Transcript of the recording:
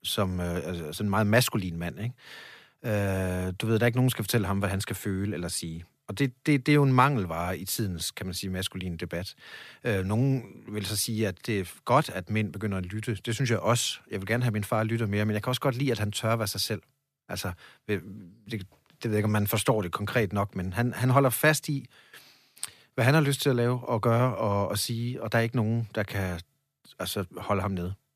som øh, altså en meget maskulin mand, ikke? Øh, du ved, der er ikke nogen, der skal fortælle ham, hvad han skal føle eller sige. Og det, det, det er jo en mangelvare i tidens, kan man sige, maskuline debat. Øh, Nogle vil så sige, at det er godt, at mænd begynder at lytte. Det synes jeg også. Jeg vil gerne have, at min far lytter mere, men jeg kan også godt lide, at han tør være sig selv. Altså, det, det ved jeg ikke, om man forstår det konkret nok, men han, han holder fast i hvad han har lyst til at lave og gøre og, og sige, og der er ikke nogen, der kan altså, holde ham nede.